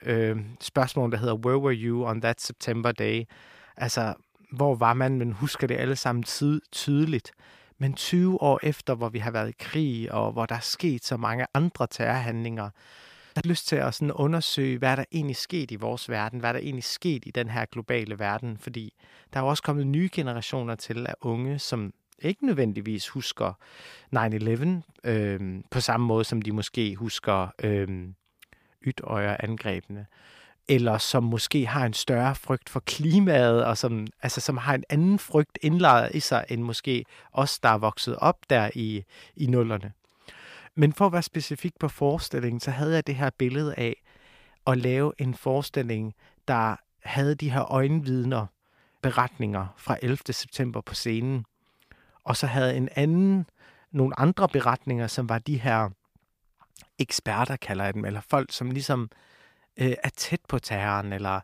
øh, spørgsmål, der hedder, Where were you on that September day? Altså, hvor var man, men husker det alle sammen ty- tydeligt. Men 20 år efter, hvor vi har været i krig, og hvor der er sket så mange andre terrorhandlinger, jeg har lyst til at sådan undersøge, hvad der egentlig er sket i vores verden, hvad der egentlig er sket i den her globale verden. Fordi der er jo også kommet nye generationer til af unge, som ikke nødvendigvis husker 9-11 øh, på samme måde, som de måske husker øh, yd Eller som måske har en større frygt for klimaet, og som, altså som har en anden frygt indlejret i sig, end måske os, der er vokset op der i, i nullerne. Men for at være specifik på forestillingen, så havde jeg det her billede af at lave en forestilling, der havde de her øjenvidner beretninger fra 11. september på scenen. Og så havde en anden, nogle andre beretninger, som var de her eksperter, kalder jeg dem, eller folk, som ligesom øh, er tæt på terren, eller